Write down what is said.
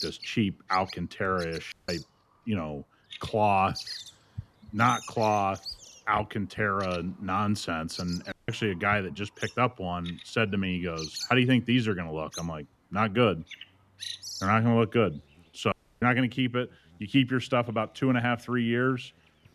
this cheap Alcantara ish type, you know, cloth, not cloth. Alcantara nonsense, and and actually, a guy that just picked up one said to me, "He goes, how do you think these are going to look?" I am like, "Not good. They're not going to look good. So you are not going to keep it. You keep your stuff about two and a half, three years.